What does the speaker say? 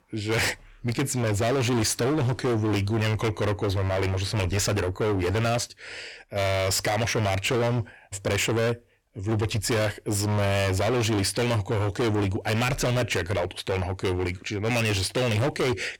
Že my keď sme založili stolnú hokejovú ligu, neviem koľko rokov sme mali, možno som mal 10 rokov, 11, uh, s kamošom Marčelom v Prešove, v Ľuboticiach sme založili stolnú hokejovú ligu. Aj Marcel Merčiak hral tú stolnú hokejovú ligu. Čiže normálne, že stolný hokej,